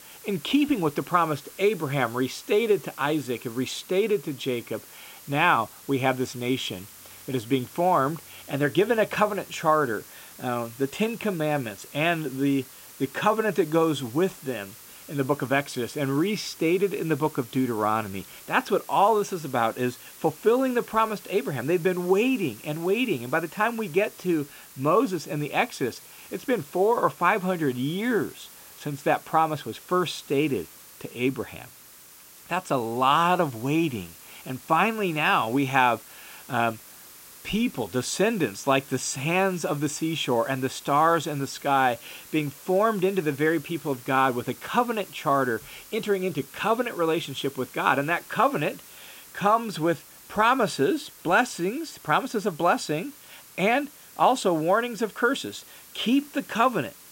in keeping with the promised Abraham, restated to Isaac and restated to Jacob. Now we have this nation that is being formed, and they're given a covenant charter, uh, the Ten Commandments, and the, the covenant that goes with them in the book of Exodus, and restated in the book of Deuteronomy. That's what all this is about is fulfilling the promise to Abraham. They've been waiting and waiting. And by the time we get to Moses and the Exodus, it's been four or five hundred years since that promise was first stated to Abraham. That's a lot of waiting, and finally now we have um, people, descendants like the sands of the seashore and the stars in the sky, being formed into the very people of God with a covenant charter, entering into covenant relationship with God, and that covenant comes with promises, blessings, promises of blessings, and also warnings of curses. Keep the covenant,